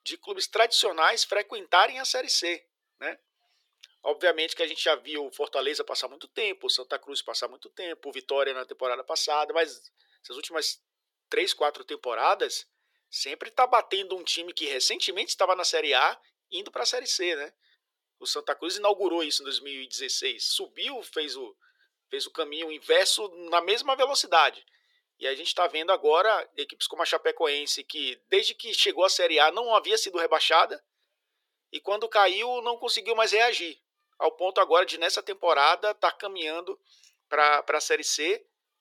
de clubes tradicionais frequentarem a Série C. Né? Obviamente que a gente já viu o Fortaleza passar muito tempo, Santa Cruz passar muito tempo, o Vitória na temporada passada, mas essas últimas três, quatro temporadas, sempre tá batendo um time que recentemente estava na Série A indo para a Série C. Né? O Santa Cruz inaugurou isso em 2016, subiu, fez o, fez o caminho inverso na mesma velocidade. E a gente está vendo agora equipes como a Chapecoense que, desde que chegou a Série A, não havia sido rebaixada. E quando caiu, não conseguiu mais reagir. Ao ponto agora de, nessa temporada, estar tá caminhando para a Série C. E